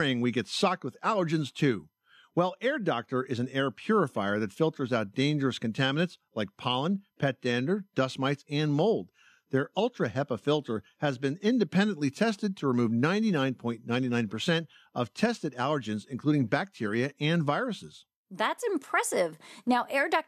we get socked with allergens too. Well, Air Doctor is an air purifier that filters out dangerous contaminants like pollen, pet dander, dust mites, and mold their ultra-hepa filter has been independently tested to remove 99.99% of tested allergens including bacteria and viruses that's impressive now air